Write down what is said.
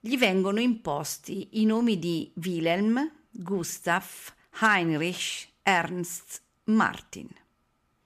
Gli vengono imposti i nomi di Wilhelm Gustav Heinrich Ernst Martin.